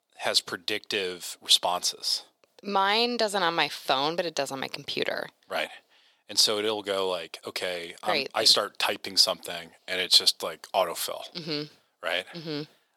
has predictive responses. Mine doesn't on my phone, but it does on my computer. Right. And so it'll go like, okay, um, right. I start typing something and it's just like autofill. Mm hmm. Right. Mm-hmm.